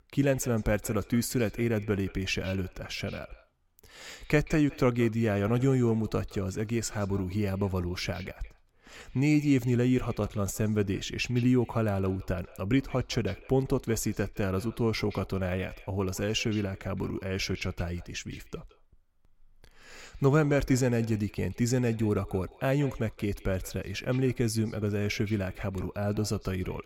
90 perccel a tűzszület életbelépése előtt essen el. Kettejük tragédiája nagyon jól mutatja az egész háború hiába valóságát. Négy évnyi leírhatatlan szenvedés és milliók halála után a brit hadsereg pontot veszítette el az utolsó katonáját, ahol az első világháború első csatáit is vívta. November 11-én 11 órakor álljunk meg két percre és emlékezzünk meg az első világháború áldozatairól